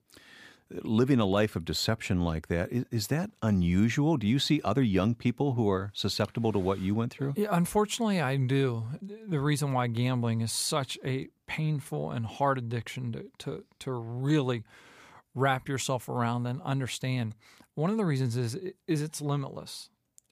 Living a life of deception like that is, is that unusual? Do you see other young people who are susceptible to what you went through? Unfortunately, I do. The reason why gambling is such a painful and hard addiction to to, to really wrap yourself around and understand one of the reasons is is it's limitless